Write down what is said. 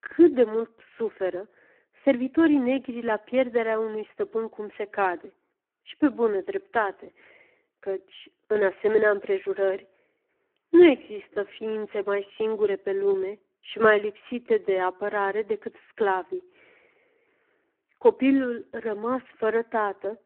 cât de mult suferă servitorii negri la pierderea unui stăpân cum se cade și pe bună dreptate, căci în asemenea împrejurări nu există ființe mai singure pe lume și mai lipsite de apărare decât sclavii, Copilul rămas fără tată